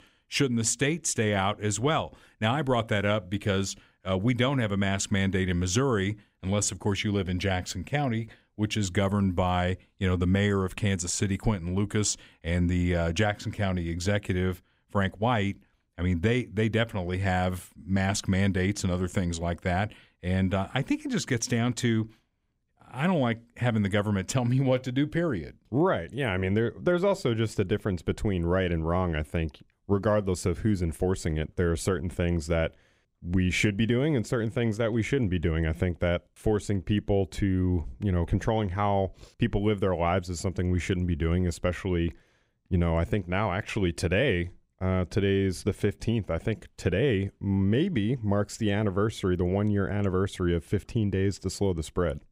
shouldn't the state stay out as well now i brought that up because uh, we don't have a mask mandate in missouri unless of course you live in jackson county which is governed by you know the mayor of kansas city quentin lucas and the uh, jackson county executive Frank White, I mean, they, they definitely have mask mandates and other things like that. And uh, I think it just gets down to I don't like having the government tell me what to do, period. Right. Yeah. I mean, there, there's also just a difference between right and wrong. I think, regardless of who's enforcing it, there are certain things that we should be doing and certain things that we shouldn't be doing. I think that forcing people to, you know, controlling how people live their lives is something we shouldn't be doing, especially, you know, I think now, actually today, uh, today's the 15th. I think today maybe marks the anniversary, the one year anniversary of 15 days to slow the spread.